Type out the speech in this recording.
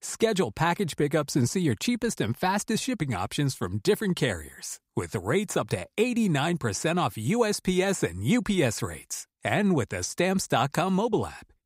Schedule package pickups and see your cheapest and fastest shipping options from different carriers with rates up to 89% off USPS and UPS rates and with the Stamps.com mobile app.